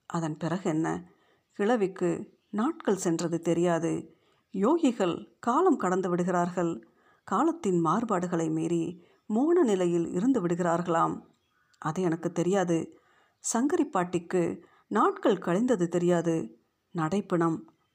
அதன் பிறகு என்ன கிழவிக்கு நாட்கள் சென்றது தெரியாது யோகிகள் காலம் கடந்து விடுகிறார்கள் காலத்தின் மாறுபாடுகளை மீறி மோன நிலையில் இருந்து விடுகிறார்களாம் அது எனக்கு தெரியாது சங்கரி பாட்டிக்கு நாட்கள் கழிந்தது தெரியாது நடைப்பிணம்